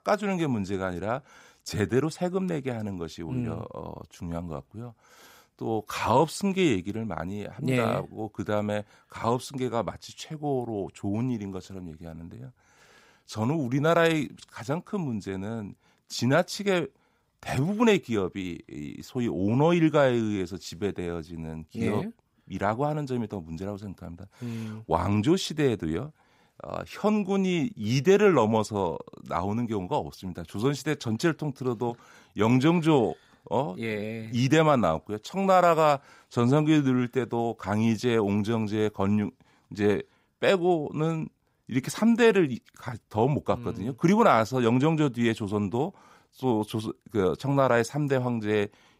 게 문제가 아니라 제대로 세금 내게 하는 것이 오히려 음. 어, 중요한 것 같고요. 또 가업승계 얘기를 많이 한다고 네. 그 다음에 가업승계가 마치 최고로 좋은 일인 것처럼 얘기하는데요. 저는 우리나라의 가장 큰 문제는 지나치게 대부분의 기업이 소위 오너 일가에 의해서 지배되어지는 기업이라고 네. 하는 점이 더 문제라고 생각합니다. 음. 왕조 시대에도요. 현군이 이 대를 넘어서 나오는 경우가 없습니다. 조선 시대 전체를 통틀어도 영정조. 어, 예. 2대만 나왔고요. 청나라가 전성기를 누릴 때도 강의제, 옹정제, 건육제 빼고는 이렇게 3대를 더못 갔거든요. 그리고 나서 영정조 뒤에 조선도 또 청나라의 3대 황제